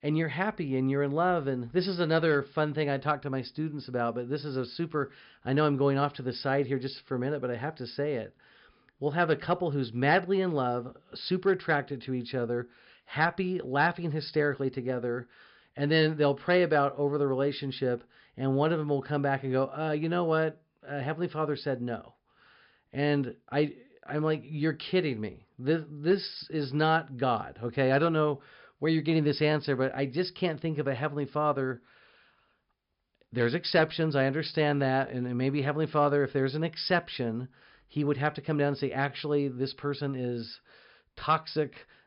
and you're happy, and you're in love, and this is another fun thing I talk to my students about, but this is a super. I know I'm going off to the side here just for a minute, but I have to say it. We'll have a couple who's madly in love, super attracted to each other, happy, laughing hysterically together, and then they'll pray about over the relationship, and one of them will come back and go, uh, "You know what? Uh, Heavenly Father said no," and I, I'm like, "You're kidding me! This, this is not God, okay? I don't know where you're getting this answer, but I just can't think of a Heavenly Father." there's exceptions i understand that and maybe heavenly father if there's an exception he would have to come down and say actually this person is toxic